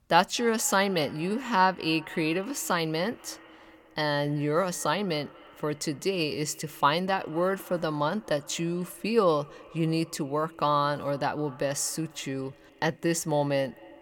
that's your assignment. You have a creative assignment, and your assignment for today is to find that word for the month that you feel you need to work on or that will best suit you at this moment.